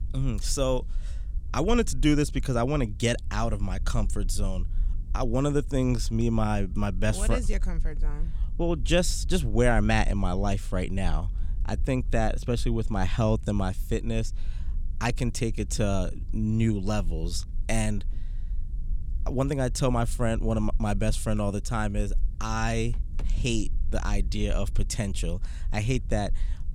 So, I wanted to do this because I want to get out of my comfort zone. I, one of the things, me, my my best friend. What fr- is your comfort zone? Well, just just where I'm at in my life right now. I think that, especially with my health and my fitness, I can take it to new levels and one thing i tell my friend one of my best friend all the time is i hate the idea of potential i hate that